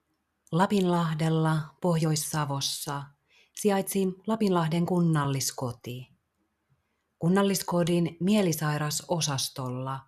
Lapinlahdella Pohjois-Savossa sijaitsi Lapinlahden kunnalliskoti. Kunnalliskodin mielisairasosastolla